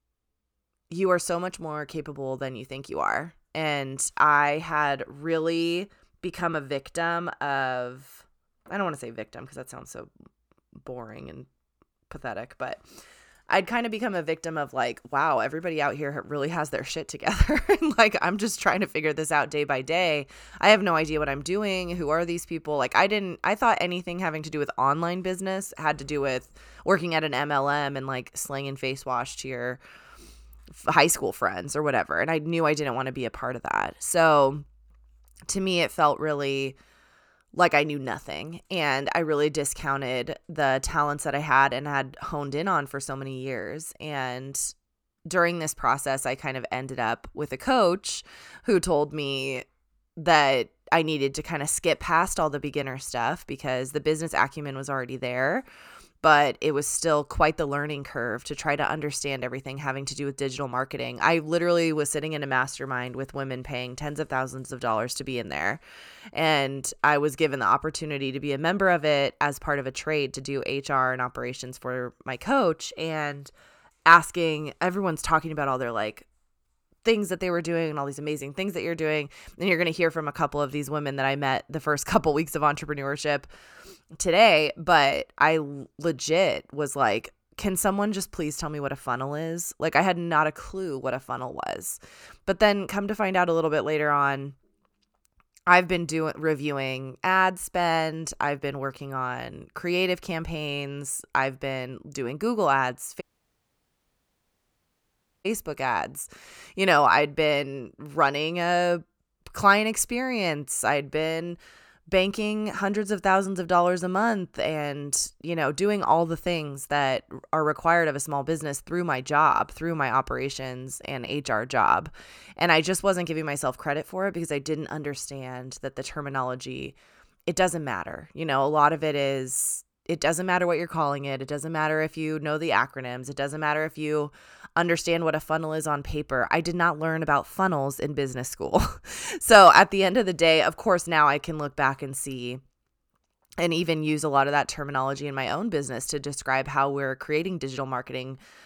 you are so much more capable than you think you are. And I had really become a victim of, I don't want to say victim because that sounds so boring and pathetic, but I'd kind of become a victim of like, wow, everybody out here really has their shit together. And like, I'm just trying to figure this out day by day. I have no idea what I'm doing. Who are these people? Like, I didn't, I thought anything having to do with online business had to do with working at an MLM and like slinging face wash to your. High school friends, or whatever. And I knew I didn't want to be a part of that. So to me, it felt really like I knew nothing. And I really discounted the talents that I had and had honed in on for so many years. And during this process, I kind of ended up with a coach who told me that I needed to kind of skip past all the beginner stuff because the business acumen was already there. But it was still quite the learning curve to try to understand everything having to do with digital marketing. I literally was sitting in a mastermind with women paying tens of thousands of dollars to be in there. And I was given the opportunity to be a member of it as part of a trade to do HR and operations for my coach. And asking, everyone's talking about all their like, things that they were doing and all these amazing things that you're doing. And you're going to hear from a couple of these women that I met the first couple weeks of entrepreneurship today, but I legit was like, can someone just please tell me what a funnel is? Like I had not a clue what a funnel was. But then come to find out a little bit later on I've been doing reviewing ad spend. I've been working on creative campaigns. I've been doing Google Ads, Facebook Ads. You know, I'd been running a Client experience. I'd been banking hundreds of thousands of dollars a month and, you know, doing all the things that are required of a small business through my job, through my operations and HR job. And I just wasn't giving myself credit for it because I didn't understand that the terminology, it doesn't matter. You know, a lot of it is, it doesn't matter what you're calling it. It doesn't matter if you know the acronyms. It doesn't matter if you, understand what a funnel is on paper. I did not learn about funnels in business school. so at the end of the day, of course now I can look back and see and even use a lot of that terminology in my own business to describe how we're creating digital marketing